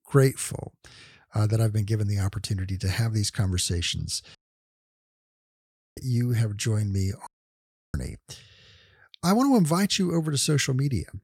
grateful uh, that I've been given the opportunity to have these conversations that you have joined me journey. I want to invite you over to social media,